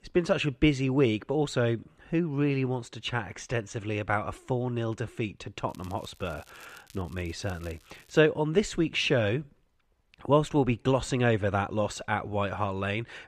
it's been such a busy week, but also who really wants to chat extensively about a 4 0 defeat to Tottenham Hotspur? Not me, certainly. So, on this week's show, Whilst we'll be glossing over that loss at Whitehall Lane,